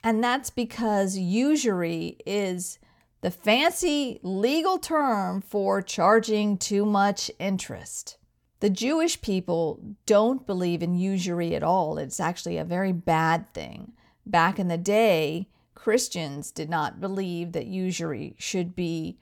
and that's because usury is the fancy legal term for charging too much interest. The Jewish people don't believe in usury at all. It's actually a very bad thing. Back in the day, Christians did not believe that usury should be